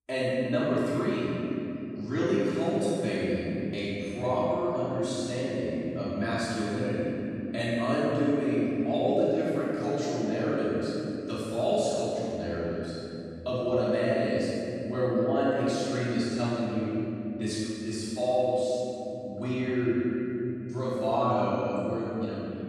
and number 3 really cultivating a proper understanding of masculinity and undoing all the different cultural narratives the false cultural narratives of what a man is where one extremist telling you this this false weird bravado of where you know